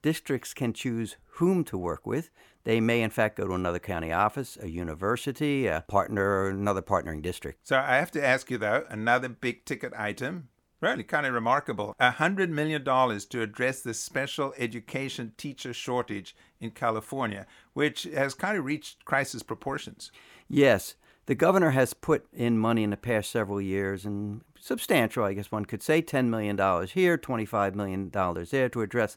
Districts can choose whom to work with. They may, in fact, go to another county office, a university, a partner, or another partnering district. So I have to ask you, though, another big-ticket item, really right. kind of remarkable: a hundred million dollars to address the special education teacher shortage in California, which has kind of reached crisis proportions. Yes, the governor has put in money in the past several years, and. Substantial, I guess one could say, $10 million here, $25 million there to address